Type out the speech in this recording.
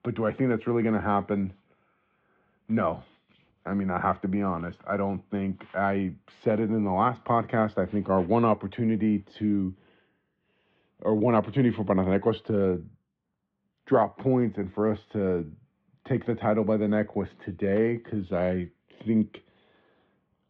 but do I think that's really going to happen? No i mean i have to be honest i don't think i said it in the last podcast i think our one opportunity to or one opportunity for panathinaikos to drop points and for us to take the title by the neck was today because i think